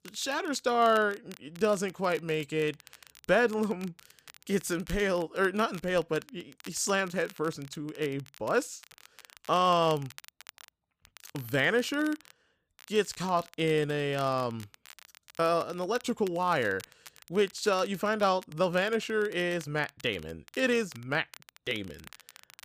Shatterstar doesn't quite make it. Bedlam gets impaled or not impaled but he, he slams headfirst into a bus um vanisher gets caught in a um uh, an electrical wire which uh, you find out the vanisher is matt damon it is matt damon